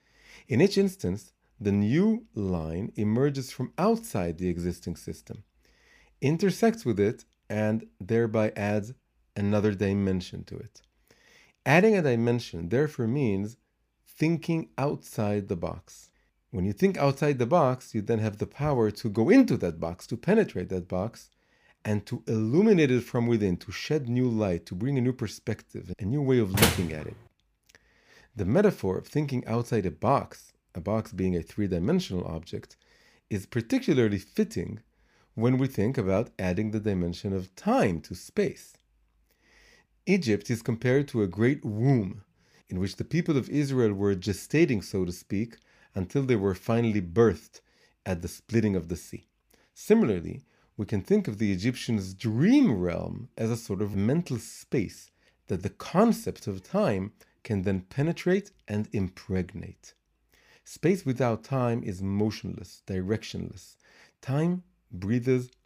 In each instance, the new line emerges from outside the existing system intersects with it and thereby adds another dimension to it. Adding a dimension therefore means thinking outside the box. When you think outside the box, you then have the power to go into that box, to penetrate that box, and to illuminate it from within, to shed new light, to bring a new perspective, a new way of looking at it. The metaphor of thinking outside a box, a box being a three dimensional object, is particularly fitting when we think about adding the dimension of time to space. egypt is compared to a great womb in which the people of israel were gestating so to speak until they were finally birthed at the splitting of the sea similarly we can think of the egyptians dream realm as a sort of mental space that the concept of time can then penetrate and impregnate space without time is motionless directionless time. Breathes